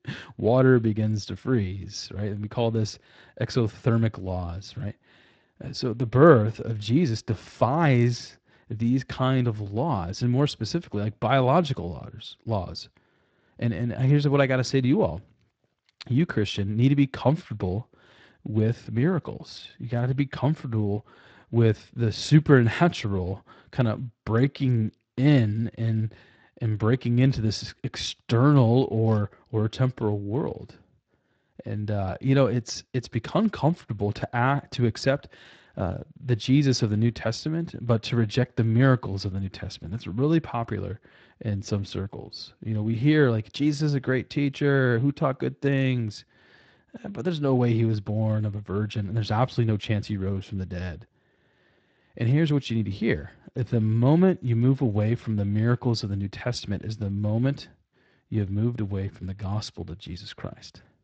water begins to freeze right and we call this exothermic laws right so the birth of jesus defies these kind of laws and more specifically like biological laws laws and and here's what i got to say to you all you christian need to be comfortable with miracles you got to be comfortable with the supernatural kind of breaking in and and breaking into this external or or temporal world, and uh, you know it's it's become comfortable to act, to accept uh, the Jesus of the New Testament, but to reject the miracles of the New Testament. That's really popular in some circles. You know, we hear like Jesus is a great teacher who taught good things, but there's no way he was born of a virgin, and there's absolutely no chance he rose from the dead and here's what you need to hear if the moment you move away from the miracles of the new testament is the moment you have moved away from the gospel of jesus christ